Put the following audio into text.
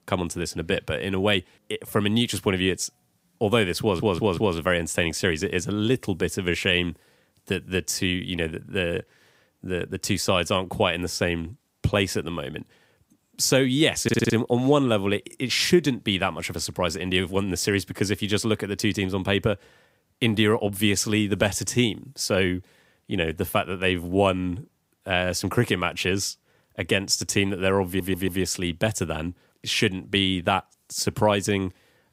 come onto this in a bit. But in a way, it, from a neutral's point of view, it's although this was a very entertaining series, it is a little bit of a shame that the two you know the the, the, the two sides aren't quite in the same place at the moment. So yes, in, on one level, it, it shouldn't be that much of a surprise that India have won the series because if you just look at the two teams on paper. India are obviously the better team, so you know the fact that they've won uh, some cricket matches against a team that they're obviously better than shouldn't be that surprising.